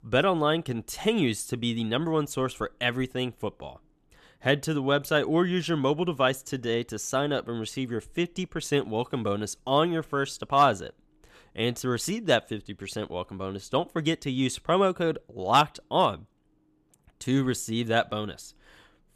BetOnline continues to be the number one source for everything football. Head to the website or use your mobile device today to sign up and receive your 50% welcome bonus on your first deposit. And to receive that 50% welcome bonus, don't forget to use promo code LOCKED ON to receive that bonus.